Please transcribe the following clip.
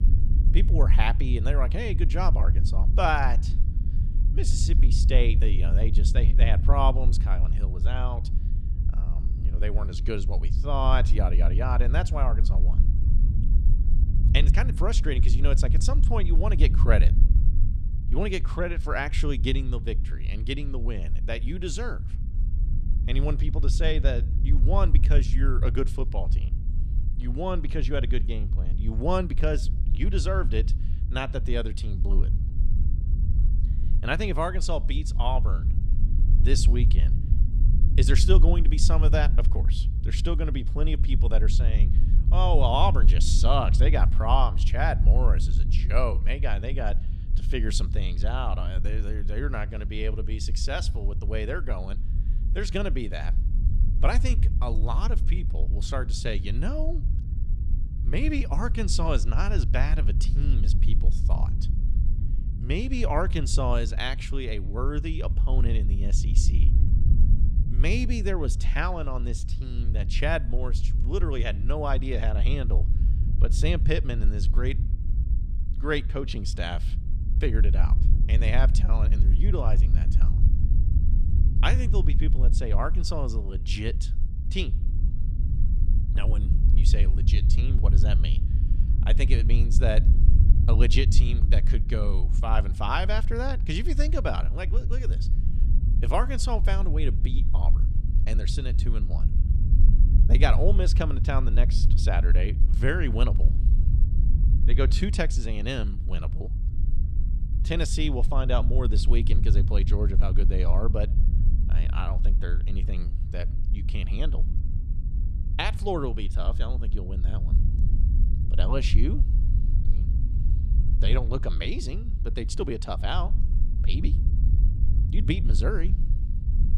people were happy and they were like hey good job arkansas but mississippi state they, you know they just they, they had problems kylan hill was out um, you know, they weren't as good as what we thought, yada, yada, yada. And that's why Arkansas won. And it's kind of frustrating because, you know, it's like at some point you want to get credit. You want to get credit for actually getting the victory and getting the win that you deserve. And you want people to say that you won because you're a good football team. You won because you had a good game plan. You won because you deserved it, not that the other team blew it. And I think if Arkansas beats Auburn this weekend, is there still going to be some of that of course there's still going to be plenty of people that are saying oh well auburn just sucks they got problems chad morris is a joke they got they got to figure some things out they're not going to be able to be successful with the way they're going there's going to be that but i think a lot of people will start to say you know maybe arkansas is not as bad of a team as people thought maybe arkansas is actually a worthy opponent in the sec Maybe there was talent on this team that Chad Morris literally had no idea how to handle, but Sam Pittman and this great, great coaching staff figured it out. And they have talent and they're utilizing that talent. I think there'll be people that say Arkansas is a legit team. Now, when you say a legit team, what does that mean? I think it means that a legit team that could go five and five after that. Because if you think about it, like, look, look at this if arkansas found a way to beat auburn and they're sitting at two and one they got ole miss coming to town the next saturday very winnable they go to texas a&m winnable tennessee will find out more this weekend because they play georgia of how good they are but I, mean, I don't think they're anything that you can't handle at florida will be tough i don't think you'll win that one but lsu i mean they don't look amazing but they'd still be a tough out maybe You'd beat Missouri.